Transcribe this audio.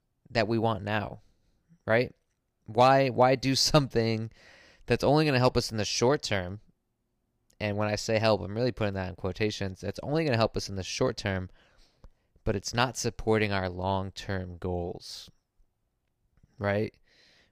that we want now right why why do something that's only going to help us in the short term and when i say help i'm really putting that in quotations it's only going to help us in the short term but it's not supporting our long term goals right